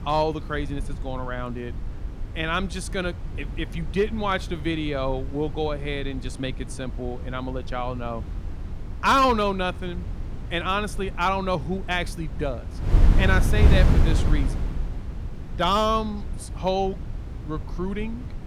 all the craziness that's going around it. And I'm just going to, if you didn't watch the video, we'll go ahead and just make it simple. And I'm going to let y'all know. I don't know nothing. And honestly, I don't know who actually does. And I say that for this reason Dom's whole recruiting